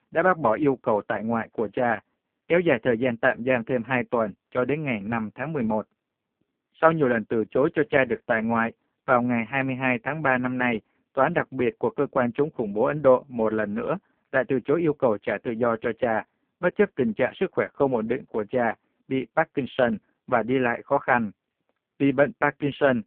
đã bác bỏ yêu cầu tại ngoại của cha, kéo dài thời gian tạm giam thêm 2 tuần cho đến ngày 5 tháng 11. Sau nhiều lần từ chối cho cha được tại ngoại, vào ngày 22 tháng 3 năm nay, tòa án đặc biệt của cơ quan chống khủng bố Ấn Độ một lần nữa lại từ chối yêu cầu trả tự do cho cha, bất chấp tình trạng sức khỏe không ổn định của cha, bị Parkinson và đi lại khó khăn. Vì bệnh Parkinson,